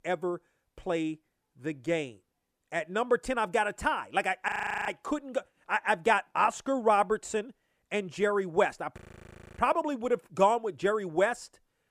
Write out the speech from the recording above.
ever play the game. At number 10, I've got a tie. Like I, I couldn't go. I, I've got Oscar Robertson and Jerry West. I probably would have gone with Jerry West